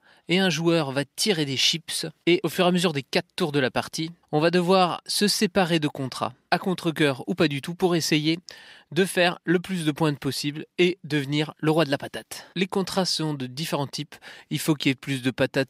Et un joueur va tirer des chips. Et au fur et à mesure des 4 tours de la partie, on va devoir se séparer de contrats, à contre-coeur ou pas du tout, pour essayer de faire le plus de pointes possible et devenir le roi de la patate. Les contrats sont de différents types. Il faut qu'il y ait plus de